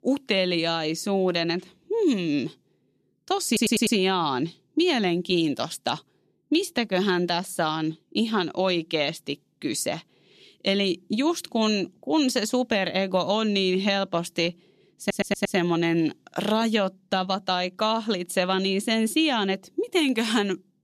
uteliaisuuden, että hmm, tosiaan mielenkiintoista. Mistäköhän tässä on ihan oikeasti kyse? Eli just kun, kun se superego on niin helposti semmoinen rajoittava tai kahlitseva, niin sen sijaan, että mitenköhän